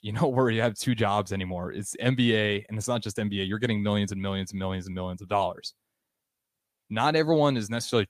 you know where you have two jobs anymore it's nba and it's not just nba you're getting millions and millions and millions and millions of dollars not everyone is necessarily